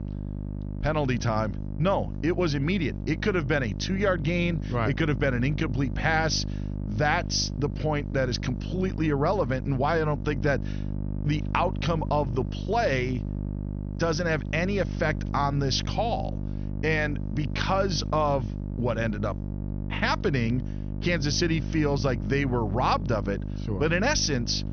Penalty time." No, it was immediate. It could have been a two-yard gain. Right. It could have been an incomplete pass. That's the point that is completely irrelevant, and why I don't think that the outcome of the play doesn't have any effect on this call and because of what ended up happening Kansas City feels like they were robbed of it sure. but in essence